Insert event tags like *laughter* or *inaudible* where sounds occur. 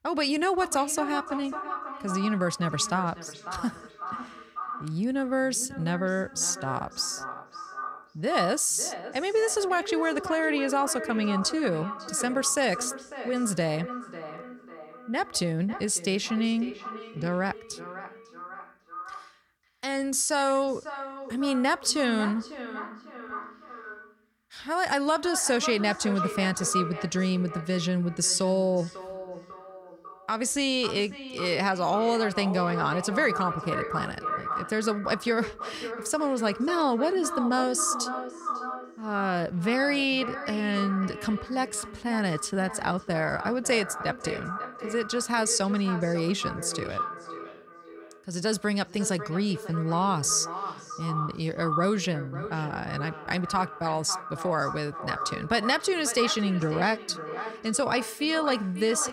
Oh, but you know what's also happening? Because the universe never stops. *laughs* the universe never stops. This. And maybe this is actually where the clarity is also coming in, too. December 6th, Wednesday. Neptune is stationing direct. And so, I mean, Neptune. I, like, I love to associate Neptune with the fantasy, with the dream, with the vision, with the soul. Obviously, it it has a whole other thing going on. It's a very complicated planet. Like if there's a if you're if someone was like, Mel, what is the most. Uh, varied and complex planet that's out there. I would say it's Neptune because it just has so many variations to it because it does bring up things like grief and loss and er- erosion. Uh, and I, I' talked about this before with Neptune. but Neptune is stationing direct. And so I feel like this